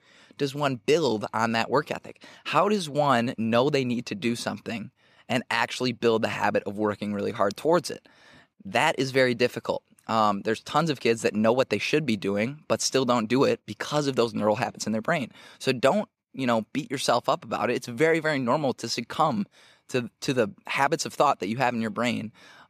does one build on that work ethic? How does one know they need to do something and actually build the habit of working really hard towards it? that is very difficult um, there's tons of kids that know what they should be doing but still don't do it because of those neural habits in their brain so don't you know beat yourself up about it it's very very normal to succumb to, to the habits of thought that you have in your brain